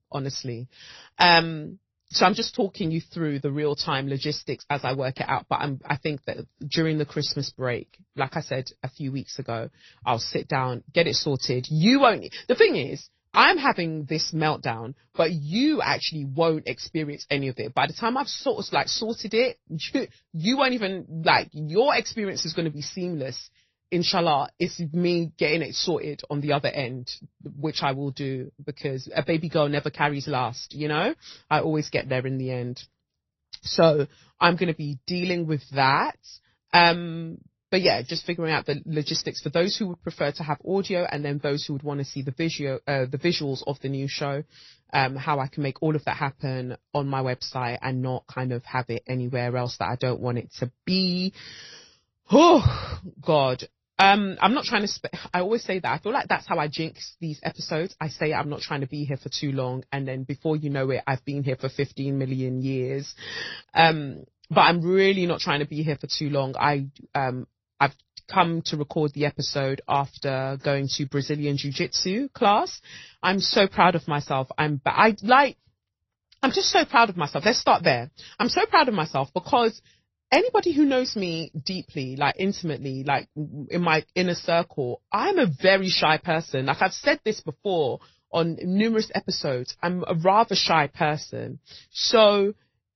honestly. Um, so I'm just talking you through the real-time logistics as I work it out. But I'm I think that during the Christmas break, like I said a few weeks ago, I'll sit down, get it sorted. You won't the thing is, I'm having this meltdown, but you actually won't experience any of it. By the time I've sort of like sorted it, you you won't even like your experience is going to be seamless inshallah it's me getting it sorted on the other end which i will do because a baby girl never carries last you know i always get there in the end so i'm going to be dealing with that um but yeah just figuring out the logistics for those who would prefer to have audio and then those who would want to see the visu- uh the visuals of the new show um, how i can make all of that happen on my website and not kind of have it anywhere else that i don't want it to be oh god um, i'm not trying to sp- i always say that i feel like that's how i jinx these episodes i say i'm not trying to be here for too long and then before you know it i've been here for 15 million years um, but i'm really not trying to be here for too long i um, i've come to record the episode after going to brazilian jiu-jitsu class i'm so proud of myself i'm b- i like i'm just so proud of myself let's start there i'm so proud of myself because anybody who knows me deeply like intimately like in my inner circle i'm a very shy person like i've said this before on numerous episodes i'm a rather shy person so